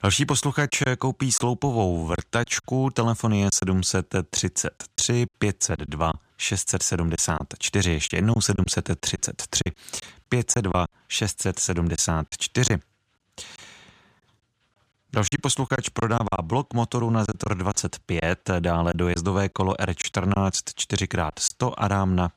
posluchač koupí sloupovou vrtačku, telefon je 733 502 674. Ještě jednou 733 502 674. Další posluchač prodává blok motoru na Zetor 25, dále dojezdové kolo R14 4x100 a rám na